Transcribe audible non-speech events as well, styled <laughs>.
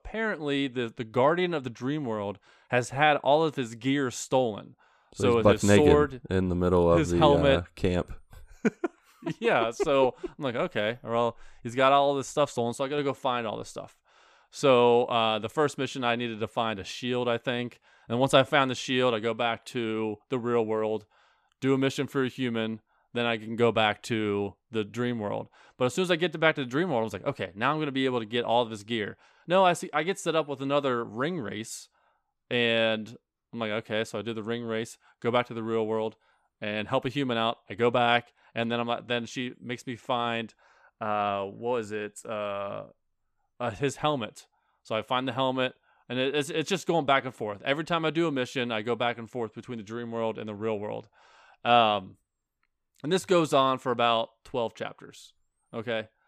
the, the guardian of the dream world has had all of his gear stolen. So, so his Negan sword in the middle of his, his helmet, helmet. Uh, camp. <laughs> yeah, so I'm like, okay, well he's got all of this stuff stolen, so I got to go find all this stuff. So uh, the first mission I needed to find a shield, I think. And once I found the shield, I go back to the real world, do a mission for a human, then I can go back to the dream world. But as soon as I get to back to the dream world, I was like, okay, now I'm going to be able to get all of this gear. No, I see I get set up with another ring race and I'm like, okay, so I do the ring race, go back to the real world and help a human out. I go back and then I'm like, then she makes me find uh was it? Uh, uh, his helmet. So I find the helmet and it's just going back and forth. Every time I do a mission, I go back and forth between the dream world and the real world. Um, and this goes on for about 12 chapters. Okay.